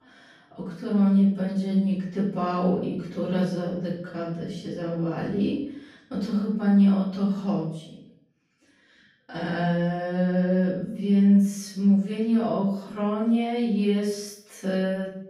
o którą nie będzie nikt dbał i która za dekadę się zawali? No to chyba nie o to chodzi. Więc mówienie o ochronie jest